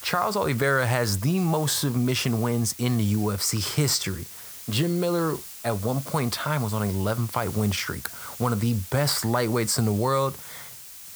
Charles Oliveira has the most submission wins in the UFC history. Jim Miller, at one point in time, was on an eleven-fight win streak. One of the best lightweights in the world.